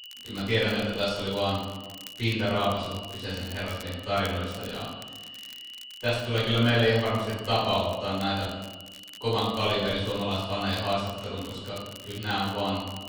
kyllä mä tiedän, että tässä oli vaan pintaraapasu kyseisen herrasmiehen tarinoista, ja tästä tulee kyllä meille ihan varmasti tapa ottaa näitä kovan kaliberin suomalaisfana ja haastattelun, koska kyllä nämä on vaan